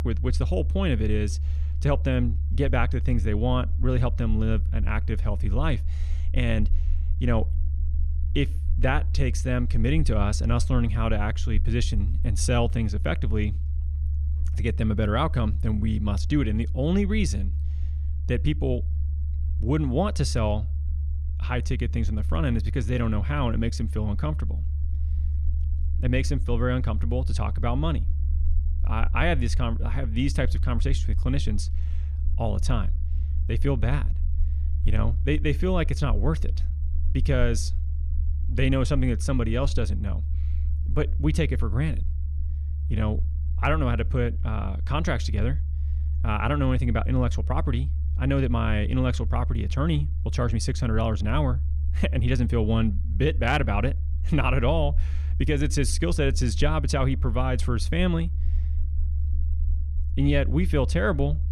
with which the whole point of it is to help them get back to the things they want really help them live an active healthy life and you know if that takes them committing to us and us learning how to actually position and sell things effectively to get them a better outcome, then we must do it. And the only reason that people wouldn't want to sell high-ticket things on the front end is because they don't know how, and it makes them feel uncomfortable. It makes them feel very uncomfortable to talk about money. I have these have these types of conversations with clinicians all the time. They feel bad, you know. They they feel like it's not worth it because they know something that somebody else doesn't know, but we take it for granted, you know. I don't know how to put uh, contracts together. Uh, I don't know anything about intellectual property. I know that my intellectual property attorney will charge me six hundred dollars an hour, and he doesn't feel one bit bad about it—not at all—because it's his skill set, it's his job, it's how he provides for his family. And yet, we feel terrible